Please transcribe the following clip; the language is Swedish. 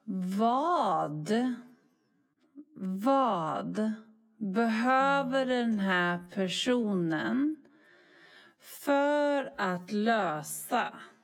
Vad? Vad behöver mm. den här personen för att lösa